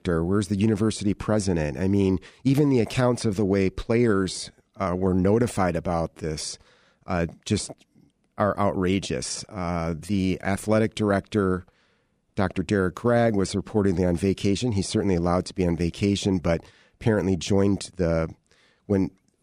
Where's the university president? I mean, even the accounts of the way players uh, were notified about this uh, just are outrageous. Uh, the athletic director, Dr. Derek Craig, was reportedly on vacation. He's certainly allowed to be on vacation, but apparently joined the when,